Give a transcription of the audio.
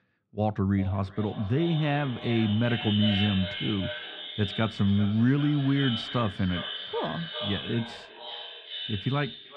Walter Reed Hospital, they have a medical museum, too, that's got some really weird stuff in it. Cool. Yeah, it's, if you like,